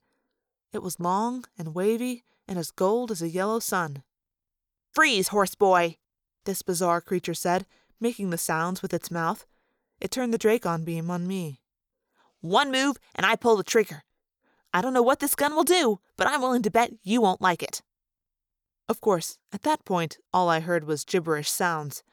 It was long and wavy and as gold as a yellow sun. Freeze, horse boy, this bizarre creature said, making the sounds with its mouth. It turned the Dracon beam on me. One move, and I pull the trigger. I don't know what this gun will do, but I'm willing to bet you won't like it. Of course at that point all i heard was gibberish sounds